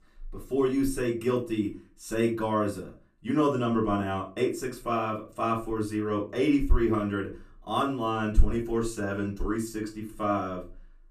Before you say guilty, say Garza. You know the number by now 865 540